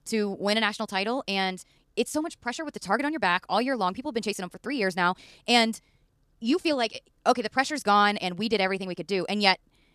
to win a national title and it's so much pressure with the target on your back all year long people have been chasing them for 3 years now and you feel like okay the pressure's gone and we did everything we could do and yet